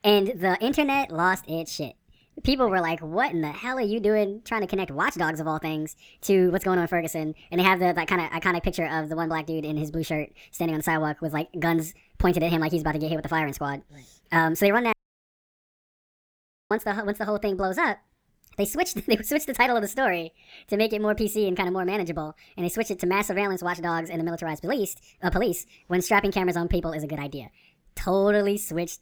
and the internet lost its shit people were like what in the hell are you doing trying to connect watchdogs of all things to what's going on in ferguson and they have the that kind of iconic picture of the one black dude in his blue shirt standing on the sidewalk with like guns pointed at him like he's about to get hit with the firing squad um, so they run that once the once the whole thing blows up, they switched they switch the title of the story to make it more p c and kind of more manageable, and they switched it to mass surveillance watchdogs and the militarized police uh, police when strapping cameras on people is a good idea, totally switched